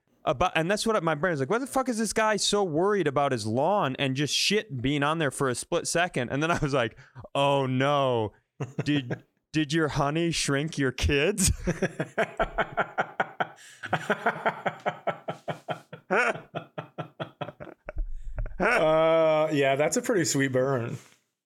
about and that's what my brain is like what the fuck is this guy so worried about his lawn and just shit being on there for a split second and then i was like oh no did did your honey shrink your kids uh yeah, that's a pretty sweet burn.